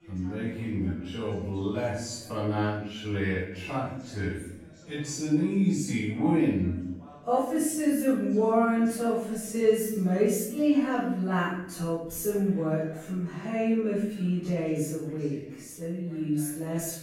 and making the job less financially attractive. It's an easy win. Officers and warrant officers mostly have laptops and work from home a few days a week, so use less